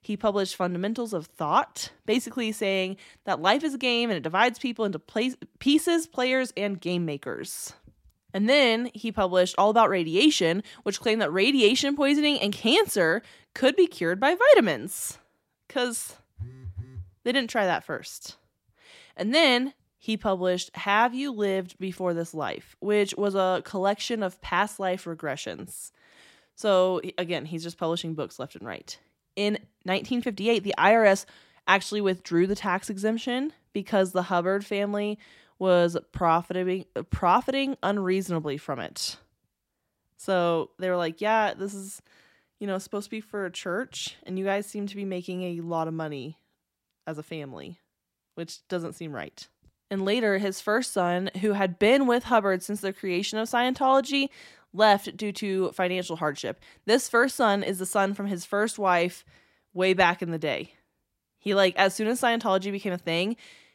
he published Fundamentals of Thought, basically saying that life is a game and it divides people into play- pieces, players, and game makers. And then he published All About Radiation, which claimed that radiation poisoning and cancer could be cured by vitamins. Because. They didn't try that first, and then he published "Have You Lived Before This Life," which was a collection of past life regressions. So again, he's just publishing books left and right. In 1958, the IRS actually withdrew the tax exemption because the Hubbard family was profiting, profiting unreasonably from it. So they were like, "Yeah, this is, you know, supposed to be for a church, and you guys seem to be making a lot of money." As a family, which doesn't seem right. And later, his first son, who had been with Hubbard since the creation of Scientology, left due to financial hardship. This first son is the son from his first wife, way back in the day. He like as soon as Scientology became a thing,